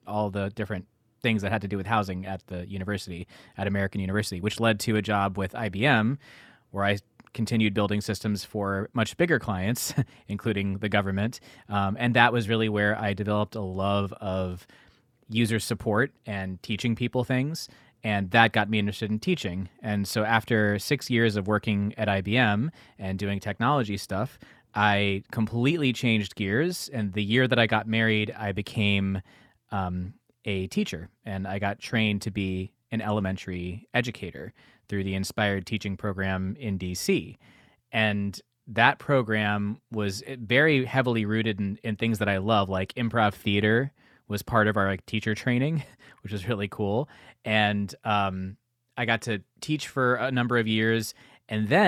all the different things that had to do with housing at the university, at American University, which led to a job with IBM where I continued building systems for much bigger clients, including the government. Um, and that was really where I developed a love of user support and teaching people things. And that got me interested in teaching. And so, after six years of working at IBM and doing technology stuff, I completely changed gears. And the year that I got married, I became um, a teacher and I got trained to be an elementary educator through the Inspired Teaching Program in DC. And that program was very heavily rooted in, in things that I love, like improv theater. Was part of our like, teacher training, which was really cool, and um, I got to teach for a number of years, and